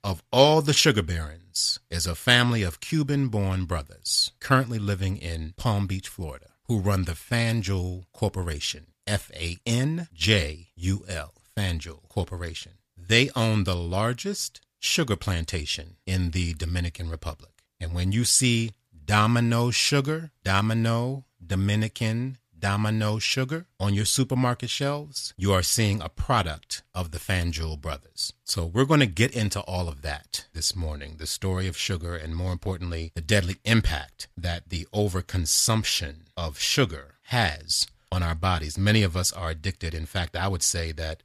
of all the sugar barons, Is a family of Cuban-born brothers currently living in Palm Beach, Florida, who run the FanJul Corporation. F-A-N-J-U-L FanJul Corporation. They own the largest sugar plantation in the Dominican Republic. And when you see Domino Sugar, Domino Dominican. Domino sugar on your supermarket shelves, you are seeing a product of the Fanjul brothers. So, we're going to get into all of that this morning the story of sugar, and more importantly, the deadly impact that the overconsumption of sugar has on our bodies. Many of us are addicted. In fact, I would say that